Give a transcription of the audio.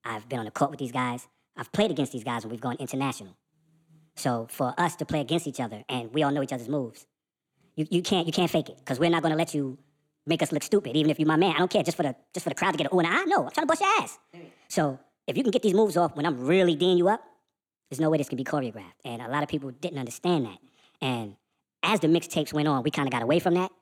I've been on the court with these guys. I've played against these guys when we've gone international. So for us to play against each other and we all know each other's moves, you you can't you can't fake it. Cause we're not gonna let you make us look stupid, even if you're my man. I don't care just for the just for the crowd to get an ooh and i ah, No, I'm trying to bust your ass. So if you can get these moves off when I'm really D'ing you up, there's no way this can be choreographed. And a lot of people didn't understand that. And as the mixtapes went on, we kinda got away from that.